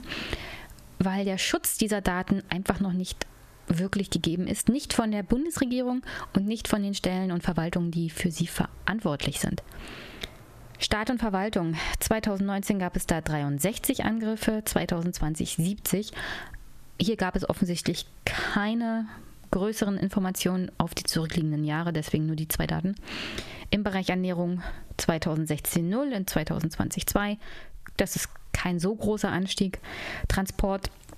weil der Schutz dieser Daten einfach noch nicht wirklich gegeben ist, nicht von der Bundesregierung und nicht von den Stellen und Verwaltungen, die für sie verantwortlich sind. Staat und Verwaltung 2019 gab es da 63 Angriffe, 2020 70. Hier gab es offensichtlich keine größeren Informationen auf die zurückliegenden Jahre, deswegen nur die zwei Daten. Im Bereich Ernährung 2016 0 und 2022, das ist kein so großer Anstieg. Transport